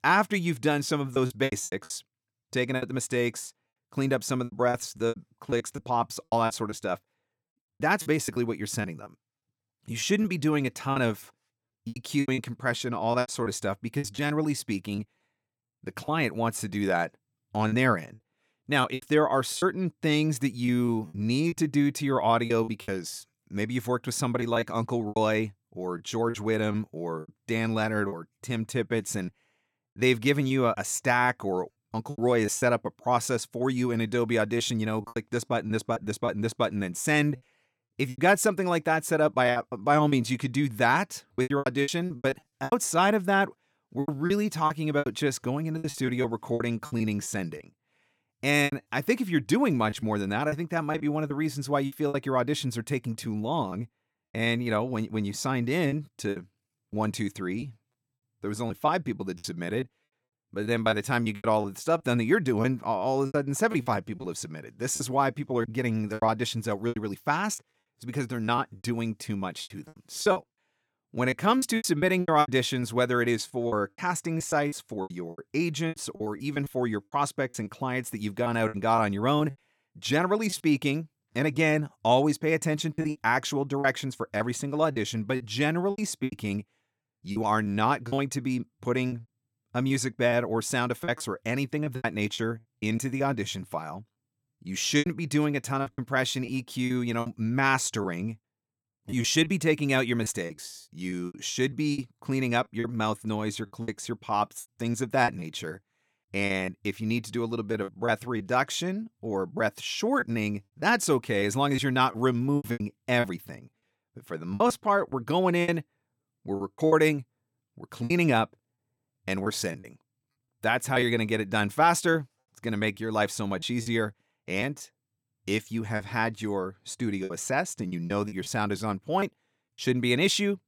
after you've done some of those basics, taken out the mistakes, cleaned up some of the breaths, the clicks, the pops, all that sort of stuff, that's basically what you're sending them. You shouldn't be doing a ton of EQing, compression, all that sort of stuff, because generally speaking, the client wants to do that. On their end, now, if there are certain things that you need to do to your audio because maybe you've worked with somebody like Uncle Roy or George Whitam or Dan Leonard or Tim Tippett's, and they've given you a, a stack, or Uncle Roy has set up a process for you in Adobe Audition, you know, click this button, this button, this button, this button, then send. If you got something like that set up, by by all means, you could do that with your audition. But outside of that. We're really talking about just going into the studio, recording, cleaning, sending. And I think if you're doing much more than that, I think that might be one of the reasons why you feel like your auditions are taking too long. And you know, when, when you signed in to one, two, three, there was only five people that submitted. But then by the time you get all of the stuff done that you're doing, all of a sudden 75 people have submitted. This is why people are getting their auditions out really, really fast. It's because they're not doing too much to them. So. When it comes to submitting your auditions, whether it is for casting sites, for your agents, or even for your prospects and clients that you've gone out and got on your own, generally speaking, and again, always pay attention to the actual directions for every single audition, but generally speaking, you are not going to be putting a music bed or sound effects or anything of that nature into the audition file. You shouldn't be doing a ton of compression, EQ, you know, mastering. You should be taking out your mistakes. You should be cleaning up your mouth noise, your clicks, your pops, things of that nature. And if you need to do a little bit of breath reduction or breath shortening, that's okay as long as you're not removing everything. But for the most part, we're going in, we're recording, we're cleaning up, and we're sending. That's how you're going to get it done faster. It's going to make your life so much easier. And if you have had your studio assessed and you know that your sound is on point shouldn't be an issue